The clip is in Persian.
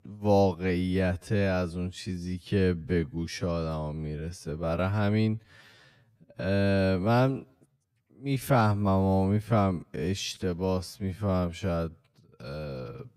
واقعیت از اون چیزی که به گوش آدم میرسه برای همین من میفهمم و میفهم اشتباس میفهمم شاید